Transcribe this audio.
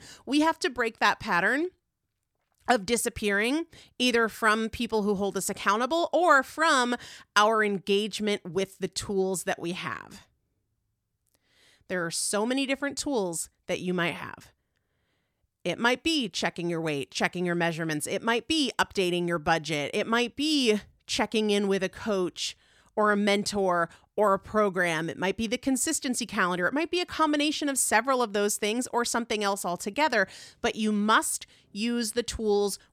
We have to break that pattern of disappearing either from people who hold us accountable or from our engagement with the tools that we have. There are so many different tools that you might have. It might be checking your weight, checking your measurements. It might be updating your budget. It might be checking in with a coach or a mentor or a program. It might be the consistency calendar. It might be a combination of several of those things or something else altogether, but you must use the tools